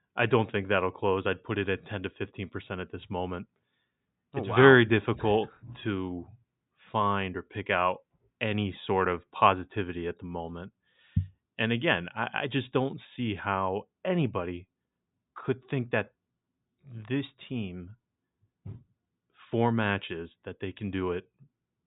I don't think that'll close. I'd put it at 10 to 15 percent at this moment. It's oh, wow. very difficult to find or pick out any sort of positivity at the moment. And again, I, I just don't see how anybody could think that this team four matches that they can do it